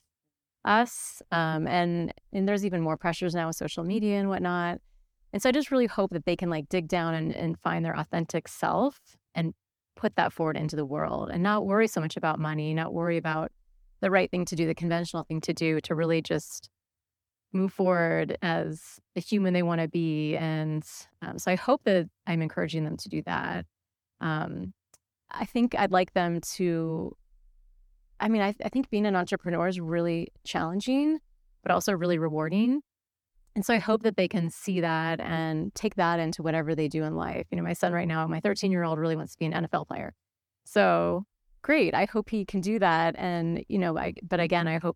us. Um, and, and there's even more pressures now with social media and whatnot. And so I just really hope that they can like dig down and, and find their authentic self and put that forward into the world and not worry so much about money, not worry about the right thing to do, the conventional thing to do, to really just. Move forward as the human they want to be. And um, so I hope that I'm encouraging them to do that. Um, I think I'd like them to, I mean, I, I think being an entrepreneur is really challenging, but also really rewarding. And so I hope that they can see that and take that into whatever they do in life. You know, my son right now, my 13 year old, really wants to be an NFL player. So great. I hope he can do that. And, you know, I, but again, I